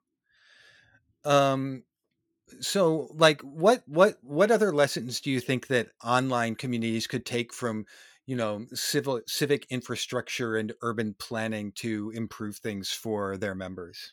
so like, what what what other lessons do you think that online communities could take from, you know, civil civic infrastructure and urban planning to improve things for their members?